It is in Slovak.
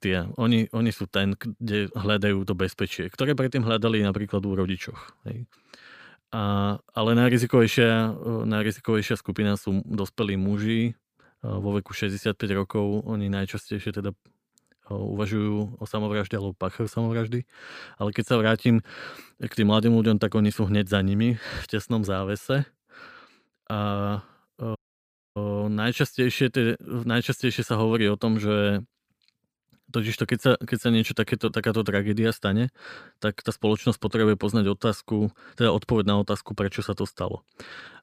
Oni, oni sú ten, kde hľadajú to bezpečie, ktoré predtým hľadali napríklad u rodičov. Ale najrizikovejšia skupina sú dospelí muži vo veku 65 rokov, oni najčastejšie teda... O, uvažujú o samovražde alebo samovraždy. Ale keď sa vrátim k tým mladým ľuďom, tak oni sú hneď za nimi v tesnom závese. A o, najčastejšie, tie, najčastejšie, sa hovorí o tom, že to, keď, sa, keď sa, niečo takéto, takáto tragédia stane, tak tá spoločnosť potrebuje poznať otázku, teda odpoveď na otázku, prečo sa to stalo.